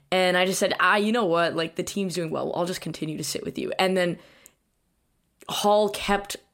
and I just said, "Ah, you know what? Like the team's doing well. well I'll just continue to sit with you." And then Hall kept